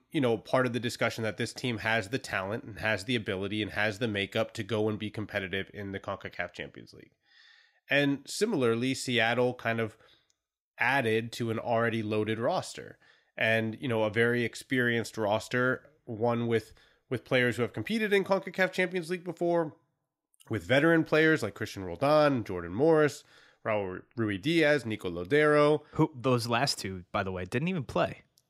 you know part of the discussion that this team has the talent and has the ability and has the makeup to go and be competitive in the concacaf champions league and similarly seattle kind of added to an already loaded roster and you know a very experienced roster one with with players who have competed in concacaf champions league before with veteran players like Christian Roldan, Jordan Morris, Raul Rui Diaz, Nico Lodero, Who, those last two, by the way, didn't even play.